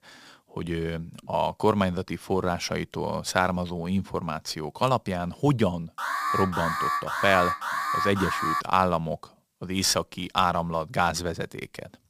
hogy a kormányzati forrásaitól származó információk alapján hogyan robbantotta fel az Egyesült Államok az északi áramlat, gázvezetéket.